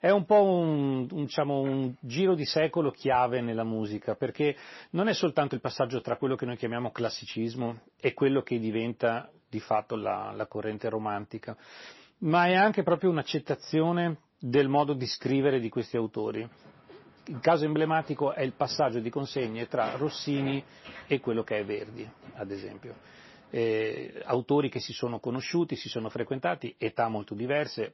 è un po' un, un, diciamo, un giro di secolo chiave nella musica, perché non è soltanto il passaggio tra quello che noi chiamiamo classicismo e quello che diventa di fatto la, la corrente romantica, ma è anche proprio un'accettazione del modo di scrivere di questi autori. Il caso emblematico è il passaggio di consegne tra Rossini e quello che è Verdi, ad esempio. Eh, autori che si sono conosciuti, si sono frequentati, età molto diverse,